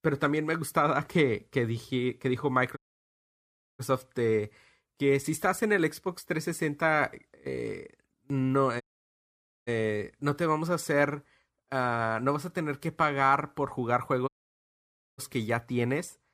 pero también me gustaba que, que, dije, que dijo Microsoft de, que si estás en el Xbox 360, eh, no, eh, no te vamos a hacer. Uh, no vas a tener que pagar por jugar juegos que ya tienes.